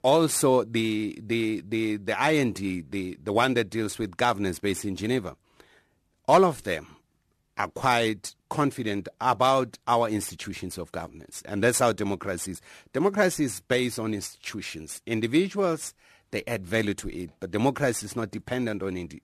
also the, the, the, the, the INT, the, the one that deals with governance based in Geneva, all of them. Are quite confident about our institutions of governance. And that's how democracy is. Democracy is based on institutions. Individuals, they add value to it. But democracy is not dependent on ind-